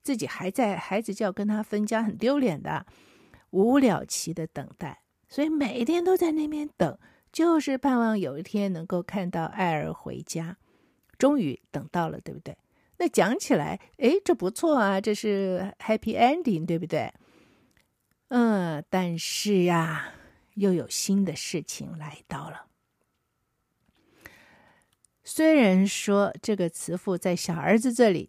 自己还在，孩子就要跟他分家，很丢脸的，无了期的等待。所以每天都在那边等。就是盼望有一天能够看到爱儿回家，终于等到了，对不对？那讲起来，哎，这不错啊，这是 happy ending，对不对？嗯，但是呀，又有新的事情来到了。虽然说这个慈父在小儿子这里